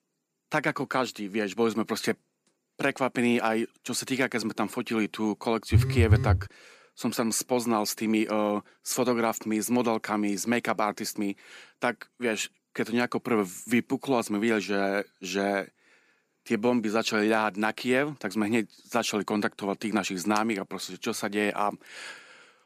tak ako každý, vieš, boli sme proste prekvapení, aj čo sa týka, keď sme tam fotili tú kolekciu v Kieve, tak som sa tam spoznal s tými, uh, s fotografmi, s modelkami, s make-up artistmi. Tak vieš, keď to nejako prvé vypuklo a sme videli, že... že tie bomby začali ľahať na Kiev, tak sme hneď začali kontaktovať tých našich známych a proste, čo sa deje. A